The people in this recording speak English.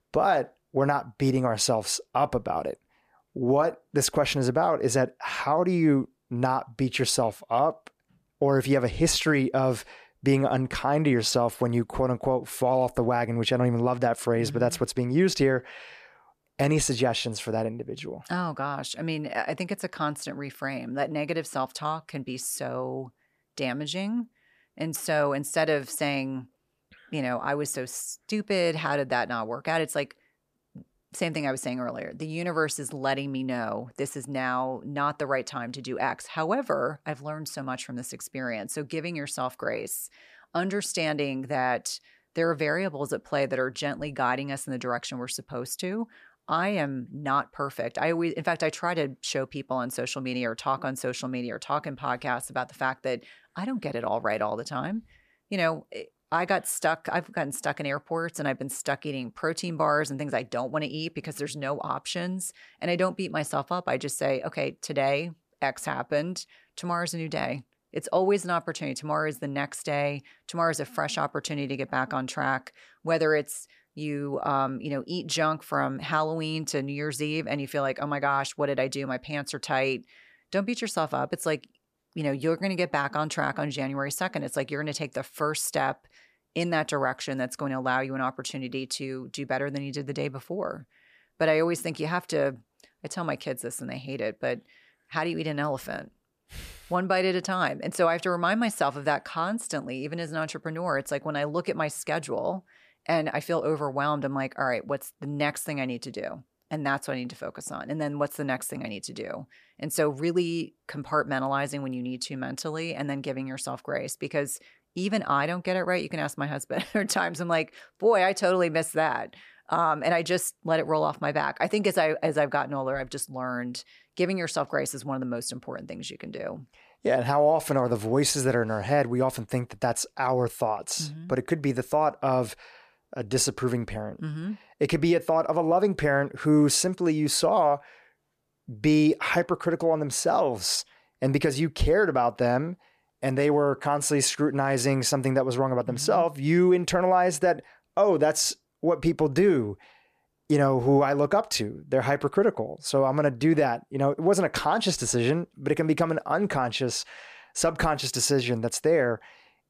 but we're not beating ourselves up about it. What this question is about is that how do you? Not beat yourself up, or if you have a history of being unkind to yourself when you quote unquote fall off the wagon, which I don't even love that phrase, mm-hmm. but that's what's being used here. Any suggestions for that individual? Oh gosh, I mean, I think it's a constant reframe that negative self talk can be so damaging. And so instead of saying, you know, I was so stupid, how did that not work out? It's like same thing I was saying earlier. The universe is letting me know this is now not the right time to do X. However, I've learned so much from this experience. So, giving yourself grace, understanding that there are variables at play that are gently guiding us in the direction we're supposed to. I am not perfect. I always, in fact, I try to show people on social media or talk on social media or talk in podcasts about the fact that I don't get it all right all the time. You know, it, i got stuck i've gotten stuck in airports and i've been stuck eating protein bars and things i don't want to eat because there's no options and i don't beat myself up i just say okay today x happened tomorrow's a new day it's always an opportunity tomorrow is the next day tomorrow is a fresh opportunity to get back on track whether it's you um, you know eat junk from halloween to new year's eve and you feel like oh my gosh what did i do my pants are tight don't beat yourself up it's like you know, you're going to get back on track on January 2nd. It's like you're going to take the first step in that direction that's going to allow you an opportunity to do better than you did the day before. But I always think you have to, I tell my kids this and they hate it, but how do you eat an elephant? One bite at a time. And so I have to remind myself of that constantly, even as an entrepreneur. It's like when I look at my schedule and I feel overwhelmed, I'm like, all right, what's the next thing I need to do? And that's what I need to focus on. And then, what's the next thing I need to do? And so, really compartmentalizing when you need to mentally, and then giving yourself grace because even I don't get it right. You can ask my husband. There are times I'm like, boy, I totally missed that, um, and I just let it roll off my back. I think as I as I've gotten older, I've just learned giving yourself grace is one of the most important things you can do. Yeah, and how often are the voices that are in our head? We often think that that's our thoughts, mm-hmm. but it could be the thought of a disapproving parent. Mm-hmm. It could be a thought of a loving parent who simply you saw be hypercritical on themselves. And because you cared about them and they were constantly scrutinizing something that was wrong about themselves, mm-hmm. you internalized that, oh, that's what people do, you know, who I look up to. They're hypercritical. So I'm going to do that. You know, it wasn't a conscious decision, but it can become an unconscious, subconscious decision that's there.